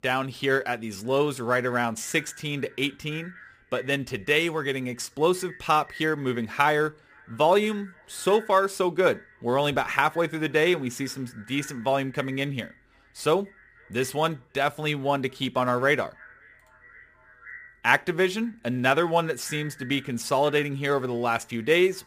down here at these lows right around 16 to 18. But then today we're getting explosive pop here moving higher. Volume, so far, so good. We're only about halfway through the day and we see some decent volume coming in here. So this one definitely one to keep on our radar. Activision, another one that seems to be consolidating here over the last few days.